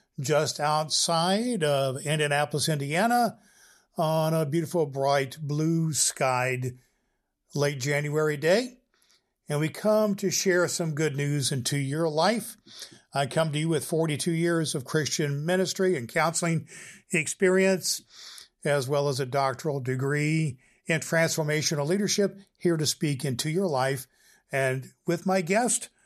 just outside of Indianapolis, Indiana, on a beautiful, bright, blue skied late January day. And we come to share some good news into your life. I come to you with 42 years of Christian ministry and counseling experience. As well as a doctoral degree in transformational leadership, here to speak into your life, and with my guest,